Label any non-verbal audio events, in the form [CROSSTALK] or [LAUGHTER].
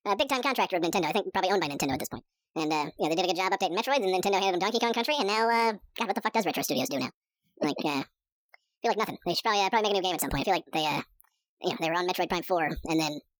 a uh, big time contractor of Nintendo, I think probably owned by Nintendo at this point. And, uh, you know, they did a good job updating Metroid. and Nintendo handed them Donkey Kong Country, and now, uh, God, what the fuck does Retro Studios do now? Like, I uh, [LAUGHS] feel like nothing. They should probably, uh, probably make a new game at some point. I feel like they, uh, you know, they were on Metroid Prime 4, and then.